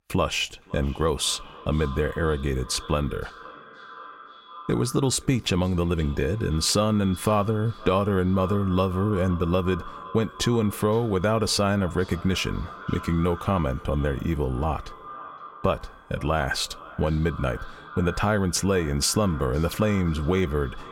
flushed and gross amid their arrogated splendor. There was little speech among the living dead, and son and father, daughter and mother, lover and beloved went to and fro without a sign of recognition, making no comment on their evil lot. But at last, one midnight, when the tyrants lay in slumber and the flames wavered